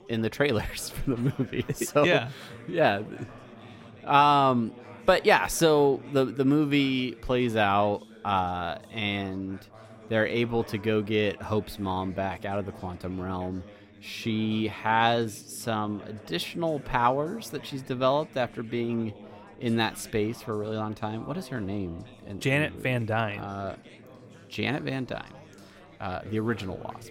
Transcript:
in the trailers for the movie. So yeah, yeah um but yeah so the the movie plays out uh and they're able to go get hope's mom back out of the quantum realm she has some additional powers that she's developed after being in that space for a really long time what is her name janet van, Dine. Uh, janet van dyne janet uh, van dyne the original